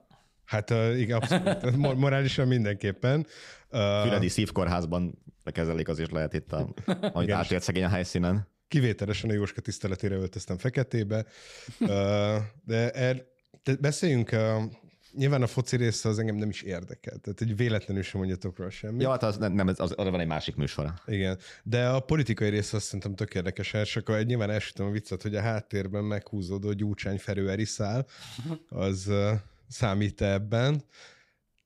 Hát igen, abszolút. morálisan mindenképpen. A füredi szívkorházban kezelik az is lehet itt a átért szegény a helyszínen. Kivételesen a Jóska tiszteletére öltöztem feketébe. de er... Beszéljünk, Nyilván a foci része az engem nem is érdekel. Tehát egy véletlenül sem mondjatok róla semmit. Ja, hát az, nem, az, az, az, van egy másik műsor. Igen. De a politikai része azt szerintem tök érdekes. És akkor egy, nyilván a viccet, hogy a háttérben meghúzódó gyúcsány ferő eriszál, az uh, számít ebben.